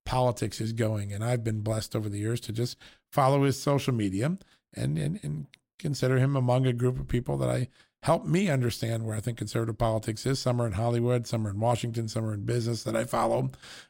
Politics is going, and I've been blessed over the years to just follow his social media and, and and consider him among a group of people that I help me understand where I think conservative politics is. Some are in Hollywood, some are in Washington, some are in business that I follow.